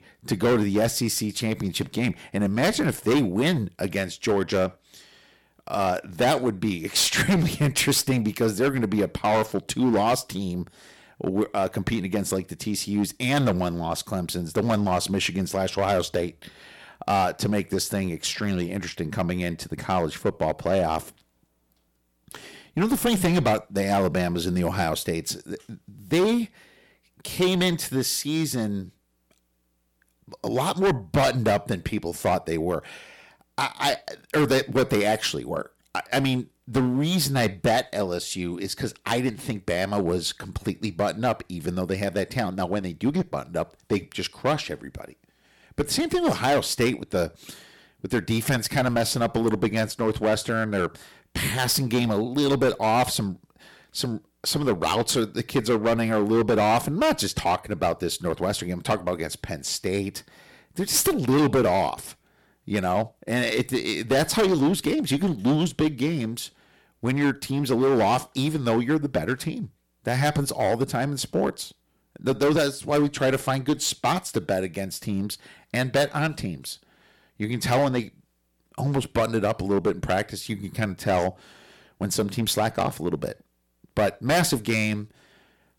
to go to the SEC championship game. And imagine if they win against Georgia—that uh, would be extremely interesting because they're going to be a powerful two-loss team uh, competing against like the TCU's and the one-loss Clemson's, the one-loss Michigan slash Ohio State—to uh, make this thing extremely interesting coming into the college football playoff. You know, the funny thing about the Alabamas and the Ohio States, they came into the season a lot more buttoned up than people thought they were. I, I, or that what they actually were. I, I mean, the reason I bet LSU is because I didn't think Bama was completely buttoned up, even though they had that talent. Now, when they do get buttoned up, they just crush everybody. But the same thing with Ohio State with, the, with their defense kind of messing up a little bit against Northwestern or – passing game a little bit off. Some some some of the routes are the kids are running are a little bit off. And I'm not just talking about this Northwestern game. I'm talking about against Penn State. They're just a little bit off. You know? And it, it that's how you lose games. You can lose big games when your team's a little off even though you're the better team. That happens all the time in sports. Though that's why we try to find good spots to bet against teams and bet on teams. You can tell when they Almost buttoned it up a little bit in practice. You can kind of tell when some teams slack off a little bit. But massive game.